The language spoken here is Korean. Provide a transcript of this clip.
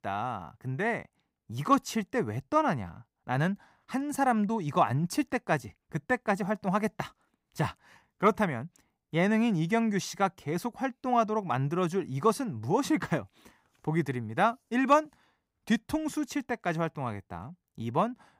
근데 이거 칠때왜 떠나냐라는 한 사람도 이거 안칠 때까지 그때까지 활동하겠다. 자, 그렇다면 예능인 이경규 씨가 계속 활동하도록 만들어 줄 이것은 무엇일까요? 보기 드립니다. 1번 뒤통수 칠 때까지 활동하겠다. 2번